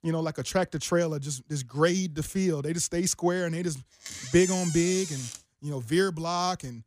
you know like a track tractor trailer just just grade the field. They just stay square and they just big on big and you know veer block and